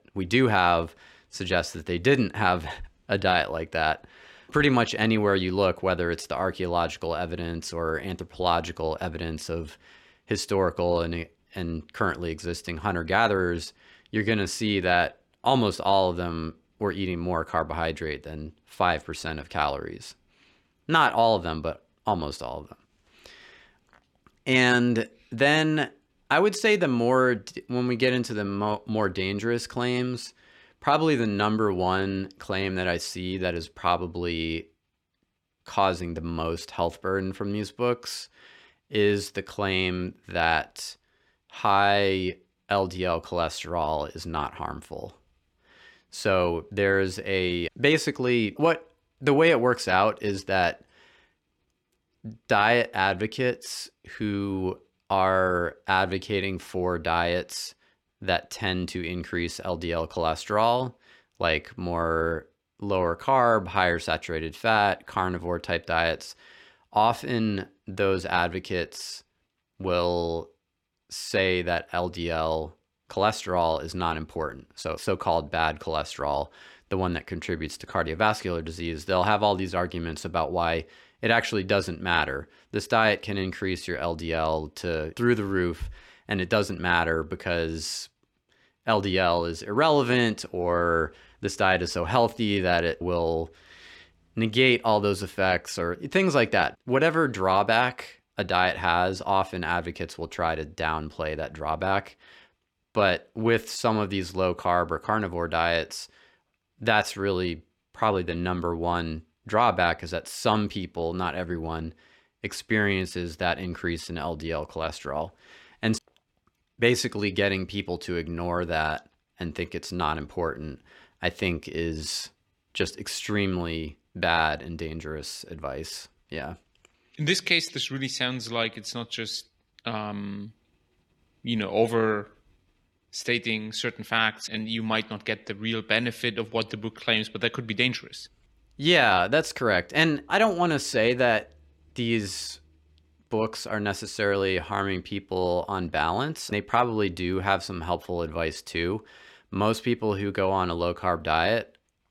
we do have suggests that they didn't have a diet like that pretty much anywhere you look whether it's the archaeological evidence or anthropological evidence of historical and and currently existing hunter gatherers you're going to see that almost all of them were eating more carbohydrate than 5% of calories not all of them but almost all of them and then i would say the more when we get into the mo- more dangerous claims Probably the number one claim that I see that is probably causing the most health burden from these books is the claim that high LDL cholesterol is not harmful. So there's a basically what the way it works out is that diet advocates who are advocating for diets that tend to increase LDL cholesterol like more lower carb, higher saturated fat, carnivore type diets. Often those advocates will say that LDL cholesterol is not important. So so called bad cholesterol, the one that contributes to cardiovascular disease, they'll have all these arguments about why it actually doesn't matter. This diet can increase your LDL to through the roof. And it doesn't matter because LDL is irrelevant, or this diet is so healthy that it will negate all those effects, or things like that. Whatever drawback a diet has, often advocates will try to downplay that drawback. But with some of these low carb or carnivore diets, that's really probably the number one drawback is that some people, not everyone, experiences that increase in LDL cholesterol basically getting people to ignore that and think it's not important i think is just extremely bad and dangerous advice yeah in this case this really sounds like it's not just um, you know over stating certain facts and you might not get the real benefit of what the book claims but that could be dangerous yeah that's correct and i don't want to say that these Books are necessarily harming people on balance. They probably do have some helpful advice too. Most people who go on a low carb diet